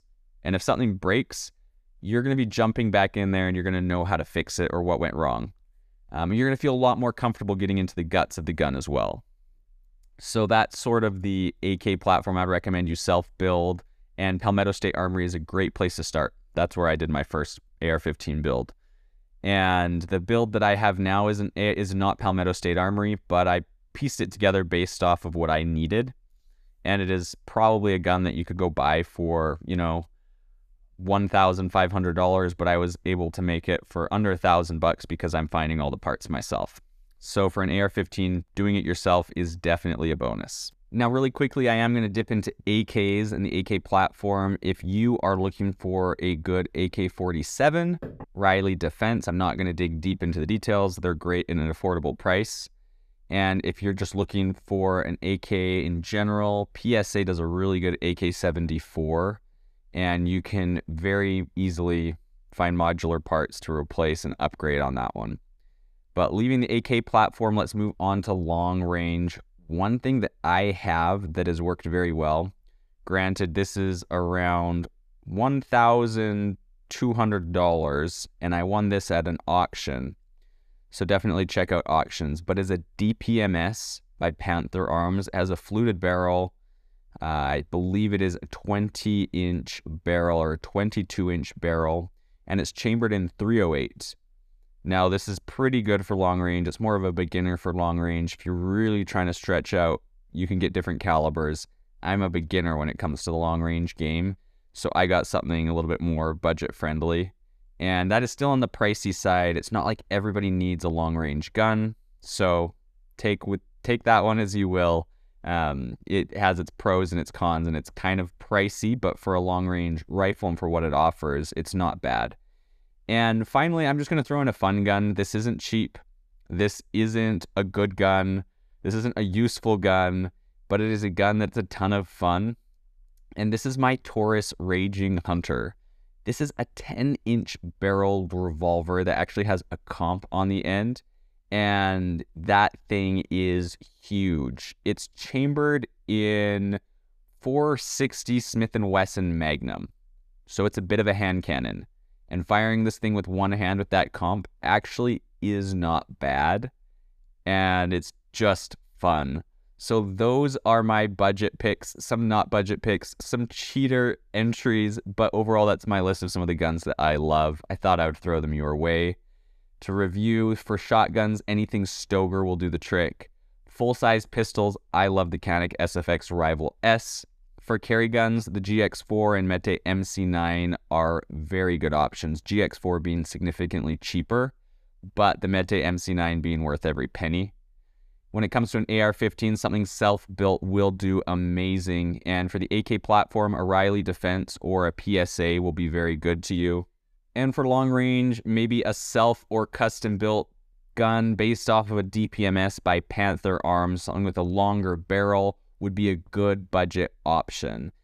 And if something breaks, you're going to be jumping back in there and you're going to know how to fix it or what went wrong. Um, you're going to feel a lot more comfortable getting into the guts of the gun as well. So, that's sort of the AK platform I'd recommend you self build. And Palmetto State Armory is a great place to start. That's where I did my first AR 15 build. And the build that I have now isn't is not Palmetto State Armory, but I pieced it together based off of what I needed, and it is probably a gun that you could go buy for you know, one thousand five hundred dollars. But I was able to make it for under a thousand bucks because I'm finding all the parts myself. So for an AR fifteen, doing it yourself is definitely a bonus. Now, really quickly, I am going to dip into AKs and the AK platform. If you are looking for a good AK forty seven. Riley Defense. I'm not going to dig deep into the details. They're great in an affordable price. And if you're just looking for an AK in general, PSA does a really good AK 74. And you can very easily find modular parts to replace and upgrade on that one. But leaving the AK platform, let's move on to long range. One thing that I have that has worked very well, granted, this is around 1,000. $200 and I won this at an auction. So definitely check out auctions. But it's a DPMS by Panther Arms as a fluted barrel. Uh, I believe it is a 20-inch barrel or 22-inch barrel and it's chambered in 308. Now this is pretty good for long range. It's more of a beginner for long range. If you're really trying to stretch out, you can get different calibers. I'm a beginner when it comes to the long range game. So I got something a little bit more budget friendly, and that is still on the pricey side. It's not like everybody needs a long range gun, so take with take that one as you will. Um, it has its pros and its cons, and it's kind of pricey. But for a long range rifle and for what it offers, it's not bad. And finally, I'm just going to throw in a fun gun. This isn't cheap. This isn't a good gun. This isn't a useful gun. But it is a gun that's a ton of fun and this is my Taurus Raging Hunter. This is a 10-inch barrel revolver that actually has a comp on the end and that thing is huge. It's chambered in 460 Smith & Wesson Magnum. So it's a bit of a hand cannon. And firing this thing with one hand with that comp actually is not bad and it's just fun. So those are my budget picks. Some not budget picks. Some cheater entries. But overall, that's my list of some of the guns that I love. I thought I would throw them your way to review for shotguns. Anything Stoger will do the trick. Full size pistols. I love the Canic SFX Rival S for carry guns. The GX4 and Mete MC9 are very good options. GX4 being significantly cheaper, but the Mete MC9 being worth every penny. When it comes to an AR 15, something self built will do amazing. And for the AK platform, a Riley Defense or a PSA will be very good to you. And for long range, maybe a self or custom built gun based off of a DPMS by Panther Arms, something with a longer barrel would be a good budget option.